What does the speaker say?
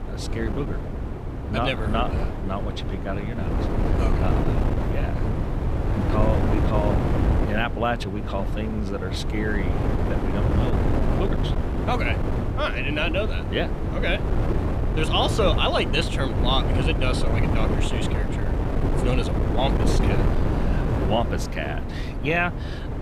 a scary booger? Not, I've never heard not, that. Not what you pick out of your nose. Okay. Uh, yeah, we call we call in Appalachia we call things that are scary that we don't know boogers. Okay. Huh, I did not know that. Yeah. Okay. There's also I like this term a lot because it does sound like a Dr. Seuss character. It's known as a wampus cat. Wampus cat, yeah,